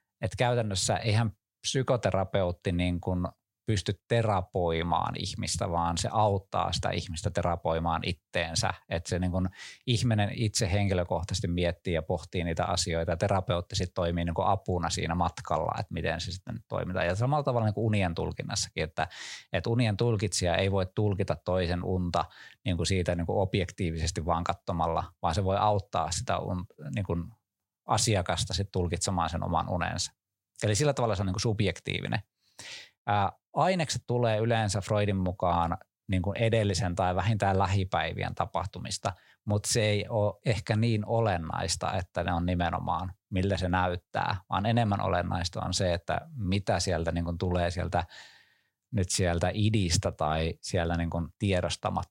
käytännössä eihän psykoterapeutti niin kuin pysty terapoimaan ihmistä, vaan se auttaa sitä ihmistä terapoimaan itteensä, että se niin kun ihminen itse henkilökohtaisesti miettii ja pohtii niitä asioita Terapeuttisesti toimii niin apuna siinä matkalla, että miten se sitten toimii. Ja Samalla tavalla niin unien tulkinnassakin, että, että unien tulkitsija ei voi tulkita toisen unta niin siitä niin objektiivisesti vaan katsomalla, vaan se voi auttaa sitä un, niin asiakasta tulkitsemaan sen oman unensa. Eli sillä tavalla se on niin subjektiivinen. Ainekset tulee yleensä Freudin mukaan niin kuin edellisen tai vähintään lähipäivien tapahtumista, mutta se ei ole ehkä niin olennaista, että ne on nimenomaan millä se näyttää, vaan enemmän olennaista on se, että mitä sieltä niin kuin tulee sieltä nyt sieltä idistä tai siellä niin kuin